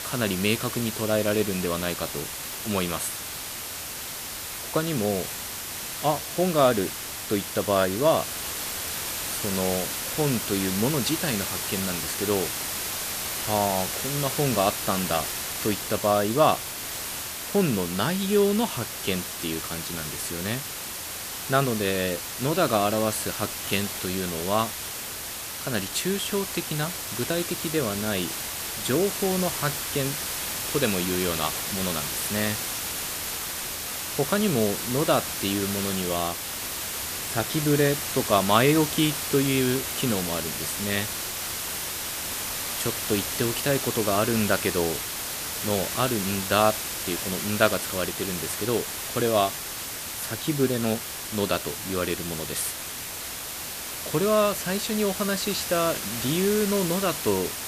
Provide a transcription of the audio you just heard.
かなり明確に捉えられるんではないかと。思います他にも「あ本がある」といった場合はその本というもの自体の発見なんですけど「はあこんな本があったんだ」といった場合は本のの内容の発見っていう感じなんですよねなので野田が表す「発見」というのはかなり抽象的な具体的ではない情報の発見とでも言うようなものなんですね。他にも、のだっていうものには、先ぶれとか前置きという機能もあるんですね。ちょっと言っておきたいことがあるんだけど、のあるんだっていうこのんだが使われてるんですけど、これは先ぶれののだと言われるものです。これは最初にお話しした理由ののだと